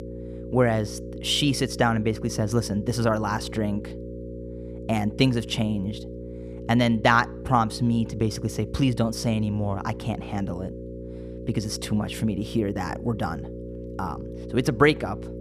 whereas she sits down and basically says listen this is our last drink and things have changed and then that prompts me to basically say please don't say anymore i can't handle it because it's too much for me to hear that we're done um, so it's a breakup